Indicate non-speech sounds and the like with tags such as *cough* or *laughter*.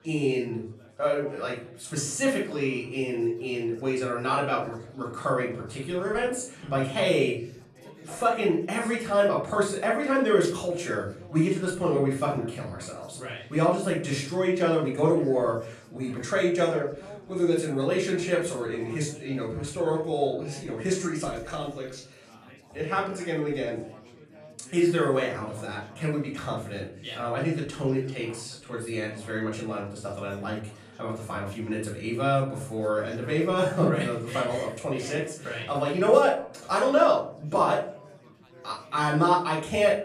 in uh, like specifically in in ways that are not about re- recurring particular events mm. like hey Fucking every time a person, every time there is culture, we get to this point where we fucking kill ourselves. Right. We all just like destroy each other. We go to war. We betray each other. Whether that's in relationships or in history, you know, historical, you know, history sized conflicts, it happens again and again. Is there a way out of that? Can we be confident? Yeah. Um, I think the tone it takes towards the end is very much in line with the stuff that I like about the final few minutes of Ava before end of Ava, *laughs* the final of twenty *laughs* six. Right. Of like, you know what? I don't know, but i'm not i can't